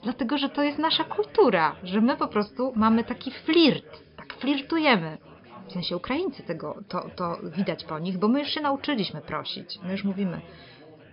dlatego że to jest nasza kultura, że my po prostu mamy taki flirt, tak flirtujemy. W sensie Ukraińcy tego to, to widać po nich, bo my już się nauczyliśmy prosić. My już mówimy,